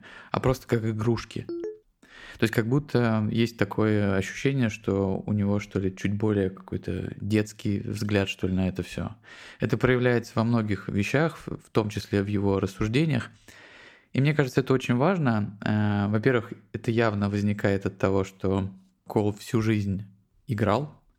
а просто как игрушки. То есть как будто есть такое ощущение, что у него что ли чуть более какой-то детский взгляд что ли на это все. Это проявляется во многих вещах, в том числе в его рассуждениях. И мне кажется, это очень важно. Во-первых, это явно возникает от того, что Кол всю жизнь играл,